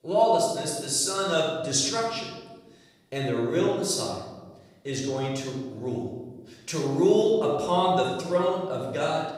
lawlessness, the son of destruction. And the real Messiah is going to rule, to rule upon the throne of God